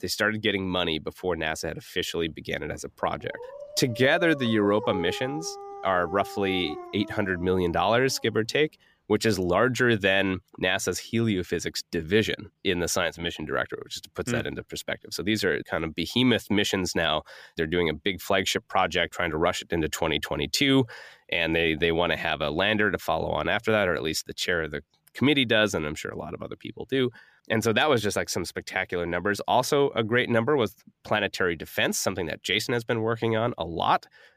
started getting money before NASA had officially began it as a project. Together, the Europa missions are roughly $800 million, give or take, which is larger than NASA's heliophysics division in the science mission directorate, which just puts mm. that into perspective. So these are kind of behemoth missions now. They're doing a big flagship project, trying to rush it into 2022. And they they want to have a lander to follow on after that, or at least the chair of the Committee does, and I'm sure a lot of other people do. And so that was just like some spectacular numbers. Also, a great number was planetary defense, something that Jason has been working on a lot.